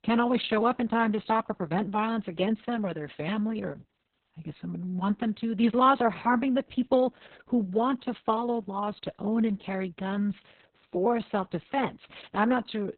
can always show up in time to stop or prevent violence against them or their family or I guess someone want them to. These laws are harming the people who want to follow laws to own and carry guns for self-defense now, i'm not sure